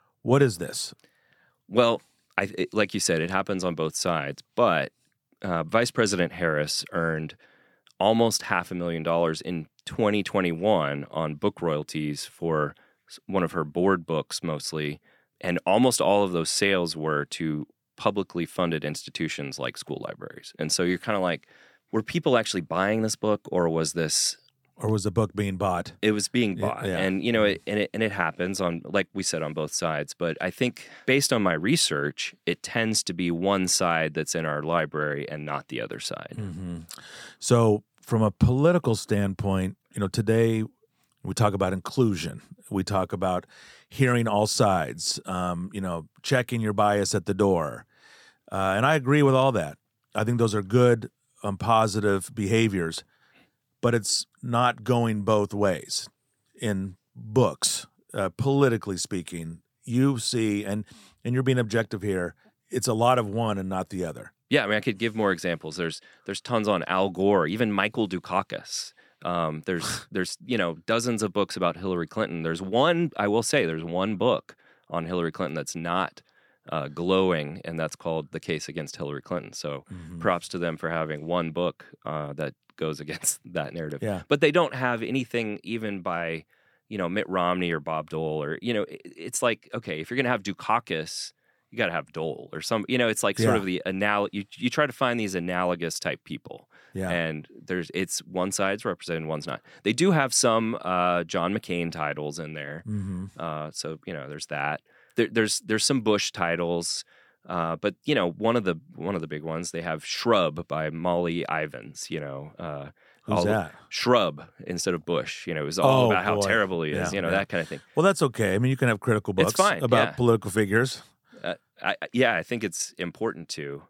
What is this? Well, I it, like you said, it happens on both sides. But uh, Vice President Harris earned almost half a million dollars in 2021 on book royalties for one of her board books mostly and almost all of those sales were to publicly funded institutions like school libraries and so you're kind of like were people actually buying this book or was this or was the book being bought it was being bought yeah. and you know it, and, it, and it happens on like we said on both sides but i think based on my research it tends to be one side that's in our library and not the other side mm-hmm. so from a political standpoint you know today we talk about inclusion. We talk about hearing all sides. Um, you know, checking your bias at the door. Uh, and I agree with all that. I think those are good, um, positive behaviors. But it's not going both ways in books. Uh, politically speaking, you see, and and you're being objective here. It's a lot of one and not the other. Yeah, I mean, I could give more examples. There's there's tons on Al Gore, even Michael Dukakis. Um, there's, there's, you know, dozens of books about Hillary Clinton. There's one, I will say, there's one book on Hillary Clinton that's not uh, glowing, and that's called "The Case Against Hillary Clinton." So, mm-hmm. props to them for having one book uh, that goes against that narrative. Yeah. But they don't have anything, even by, you know, Mitt Romney or Bob Dole, or you know, it's like, okay, if you're gonna have Dukakis. You got to have Dole or some, you know, it's like yeah. sort of the analogy. You, you try to find these analogous type people, Yeah. and there's it's one side's represented, one's not. They do have some uh, John McCain titles in there, mm-hmm. uh, so you know there's that. There, there's there's some Bush titles, uh, but you know one of the one of the big ones they have "Shrub" by Molly Ivins. You know, uh, who's all, that? "Shrub" instead of Bush. You know, it was all oh, about boy. how terrible he is. Yeah, you know, yeah. that kind of thing. Well, that's okay. I mean, you can have critical books about yeah. political figures. I, yeah, I think it's important too,